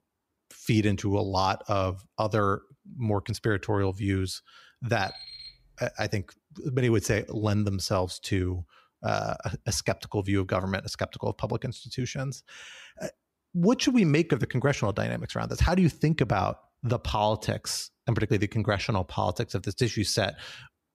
feed into a lot of other more conspiratorial views that i think many would say lend themselves to uh, a skeptical view of government a skeptical of public institutions what should we make of the congressional dynamics around this how do you think about the politics and particularly the congressional politics of this issue set